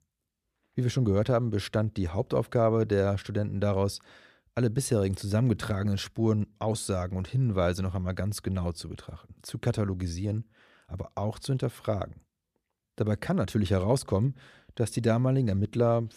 Wie wir schon gehört haben, bestand die Hauptaufgabe der Studenten daraus, alle bisherigen zusammengetragenen Spuren, Aussagen und Hinweise noch einmal ganz genau zu betrachten, zu katalogisieren, aber auch zu hinterfragen. Dabei kann natürlich herauskommen, dass die damaligen Ermittler